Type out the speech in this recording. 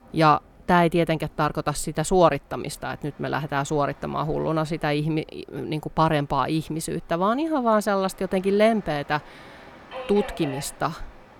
Ja tämä ei tietenkään tarkoita sitä suorittamista, että nyt me lähdetään suorittamaan hulluna sitä ihmi- niin kuin parempaa ihmisyyttä, vaan ihan vaan sellaista jotenkin lempeätä tutkimista,